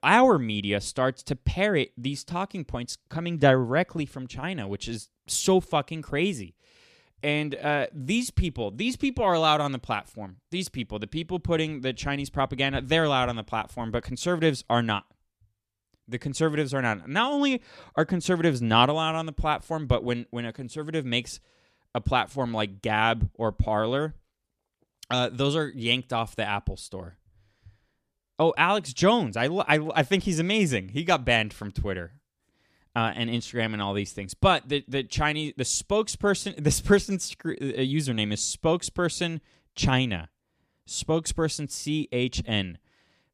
our media starts to parrot these talking points coming directly from China, which is so fucking crazy. And uh, these people, these people are allowed on the platform. These people, the people putting the Chinese propaganda, they're allowed on the platform, but conservatives are not. The conservatives are not. Not only are conservatives not allowed on the platform, but when when a conservative makes a platform like Gab or Parler, uh, those are yanked off the Apple Store. Oh, Alex Jones! I, I, I think he's amazing. He got banned from Twitter uh, and Instagram and all these things. But the, the Chinese the spokesperson this person's uh, username is Spokesperson China, Spokesperson C